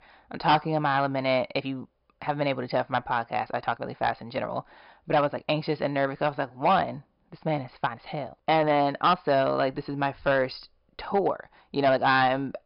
I'm talking a mile a minute. If you, I haven't been able to tell from my podcast, I talk really fast in general. But I was like anxious and nervous. I was like, one, this man is fine as hell. And then also, like, this is my first tour. You know, like I'm